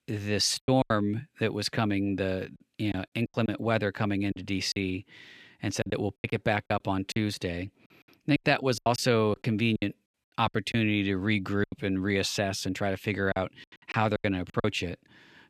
this storm that was coming, the you know inclement weather coming into d c and said that we'll pick it back up on Tuesday. I think that was also a convenient opportunity to regroup and reassess and try to figure out how they're going to approach it.